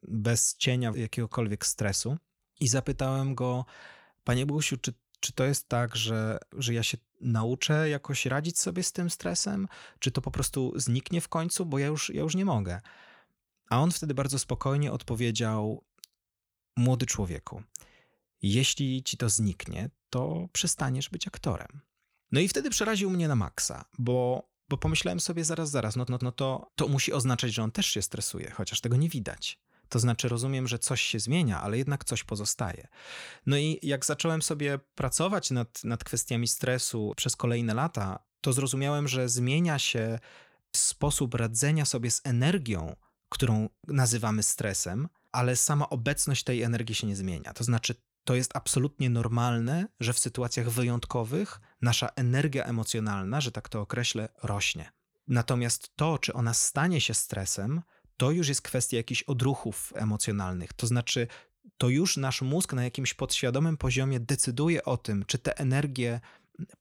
bez cienia, jakiegokolwiek stresu. I zapytałem go, panie Błysiu, czy, czy to jest tak, że, że ja się. Nauczę jakoś radzić sobie z tym stresem, czy to po prostu zniknie w końcu, bo ja już, ja już nie mogę. A on wtedy bardzo spokojnie odpowiedział: Młody człowieku, jeśli ci to zniknie, to przestaniesz być aktorem. No i wtedy przeraził mnie na maksa, bo, bo pomyślałem sobie zaraz, zaraz, no to, to musi oznaczać, że on też się stresuje, chociaż tego nie widać. To znaczy, rozumiem, że coś się zmienia, ale jednak coś pozostaje. No i jak zacząłem sobie pracować nad, nad kwestiami stresu przez kolejne lata, to zrozumiałem, że zmienia się sposób radzenia sobie z energią, którą nazywamy stresem, ale sama obecność tej energii się nie zmienia. To znaczy, to jest absolutnie normalne, że w sytuacjach wyjątkowych nasza energia emocjonalna, że tak to określę, rośnie. Natomiast to, czy ona stanie się stresem, to już jest kwestia jakichś odruchów emocjonalnych. To znaczy, to już nasz mózg na jakimś podświadomym poziomie decyduje o tym, czy tę energię